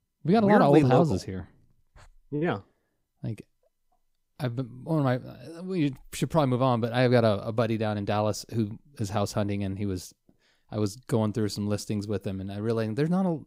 Very, we got a lot of old local. houses here. Yeah. Like, i've been one of my we should probably move on but i've got a, a buddy down in dallas who is house hunting and he was i was going through some listings with him and i realized there's not a